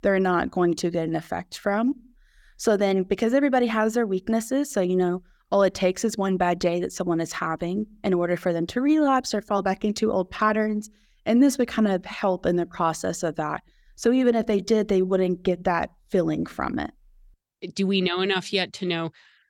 they're not going to get an effect from? So, then, because everybody has their weaknesses, so, you know all it takes is one bad day that someone is having in order for them to relapse or fall back into old patterns and this would kind of help in the process of that so even if they did they wouldn't get that feeling from it do we know enough yet to know